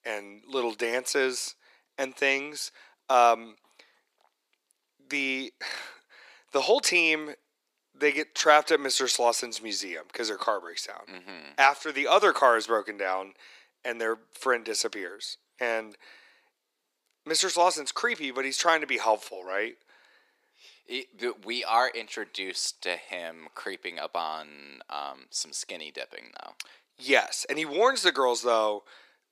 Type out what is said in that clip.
and little dances. And things, um, the the whole team they get trapped at Mr. Slauson's museum because their car breaks down. Mm-hmm. After the other car is broken down, and their friend disappears, and Mr. Slauson's creepy, but he's trying to be helpful, right? It, we are introduced to him creeping up on um, some skinny dipping, though. Yes, and he warns the girls though